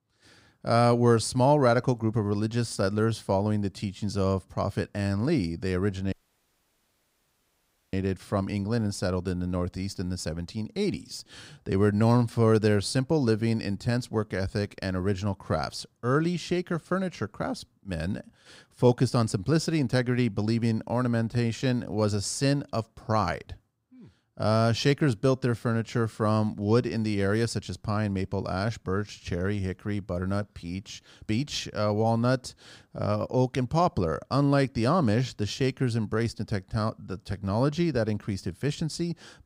Uh, were a small radical group of religious settlers following the teachings of prophet ann lee they originated from england and settled in the northeast in the 1780s they were known for their simple living intense work ethic and original crafts early shaker furniture craftsmen focused on simplicity integrity believing ornamentation was a sin of pride uh, shakers built their furniture from wood in the area, such as pine, maple, ash, birch, cherry, hickory, butternut, peach, beech, uh, walnut, uh, oak, and poplar. unlike the amish, the shakers embraced the, tecto- the technology that increased efficiency,